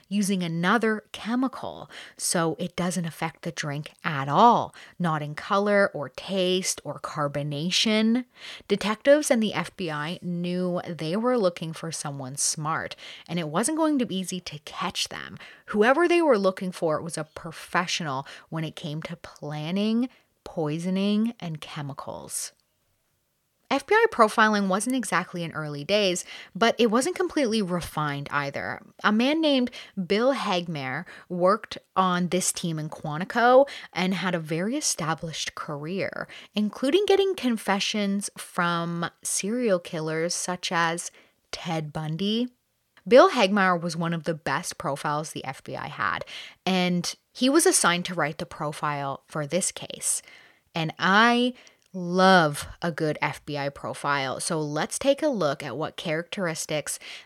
using another chemical, so it doesn't affect the drink at all, not in color, or taste, or carbonation. Detectives and the FBI knew they were looking for someone smart, and it wasn't going to be easy to catch them. Whoever they were looking for was a professional when it came to planning, poisoning, and chemicals. FBI profiling wasn't exactly in early days, but it wasn't completely refined either. A man named Bill Hegmer worked on this team in Quantico and had a very established career, including getting confessions from serial killers such as Ted Bundy. Bill Hegmeyer was one of the best profiles the FBI had. And he was assigned to write the profile for this case. And I love a good FBI profile. So let's take a look at what characteristics